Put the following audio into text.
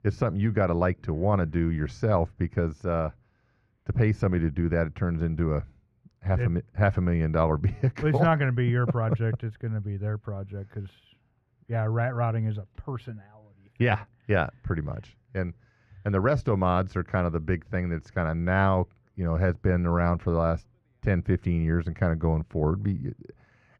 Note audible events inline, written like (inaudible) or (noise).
it's something you got to like to want to do yourself because uh, to pay somebody to do that, it turns into a half it, a half a million dollar vehicle. Well, it's not going to be your project. (laughs) it's going to be their project because, yeah, rat rotting is a personality. Yeah. Thing yeah pretty much and and the resto mods are kind of the big thing that's kind of now you know has been around for the last 10 15 years and kind of going forward be,